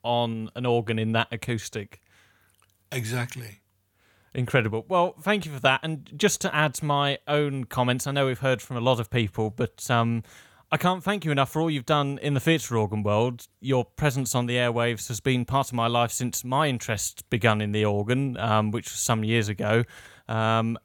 on an organ in that acoustic. Exactly. Incredible. Well, thank you for that. And just to add to my own comments, I know we've heard from a lot of people, but um, I can't thank you enough for all you've done in the theatre organ world. Your presence on the airwaves has been part of my life since my interest begun in the organ, um, which was some years ago. Um,